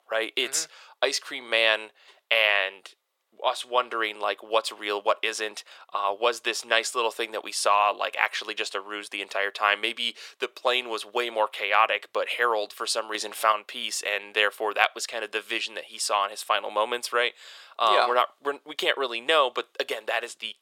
right? It's mm-hmm. Ice Cream Man and us wondering like, what's real, what isn't? Uh, was this nice little thing that we saw like actually just a ruse the entire time? Maybe the plane was way more chaotic, but Harold, for some reason, found peace, and therefore that was kind of the vision that he saw in his final moments, right? Um, yeah. We're not. We're, we can't really know. But again, that is the